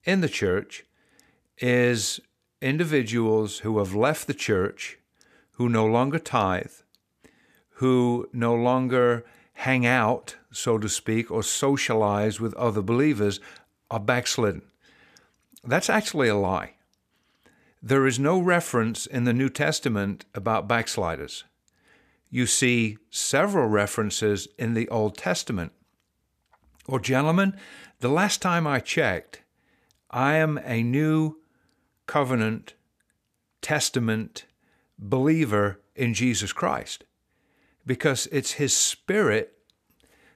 in the church is individuals who have left the church, who no longer tithe, who no longer hang out so to speak or socialize with other believers are backslidden that's actually a lie there is no reference in the new testament about backsliders you see several references in the old testament. or oh, gentlemen the last time i checked i am a new covenant testament believer in jesus christ. Because it's his spirit